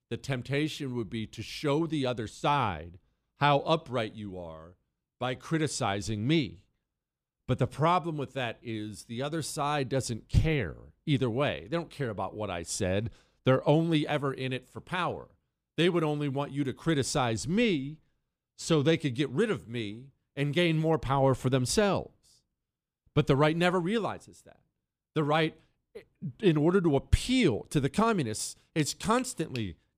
the temptation would be to show the other side how upright you are by criticizing me but the problem with that is the other side doesn't care Either way, they don't care about what I said. They're only ever in it for power. They would only want you to criticize me so they could get rid of me and gain more power for themselves. But the right never realizes that. The right, in order to appeal to the communists, is constantly,